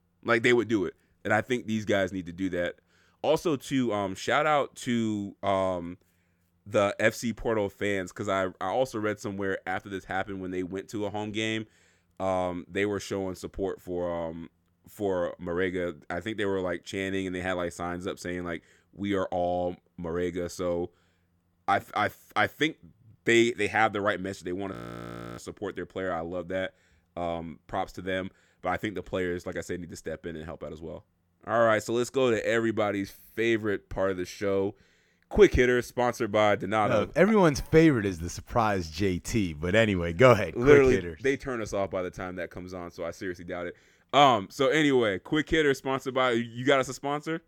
Like they would do it, and I think these guys need to do that also to um, shout out to um, the fc portal fans because I, I also read somewhere after this happened when they went to a home game um, they were showing support for um, for Morega. i think they were like chanting and they had like signs up saying like we are all Morega. so i, I, I think they, they have the right message they want to support their player i love that um, props to them but i think the players like i said need to step in and help out as well all right, so let's go to everybody's favorite part of the show, quick hitter, sponsored by Donato. No, everyone's favorite is the surprise JT, but anyway, go ahead. Literally, quick hitter, they turn us off by the time that comes on, so I seriously doubt it. Um, so anyway, quick hitter, sponsored by you got us a sponsor.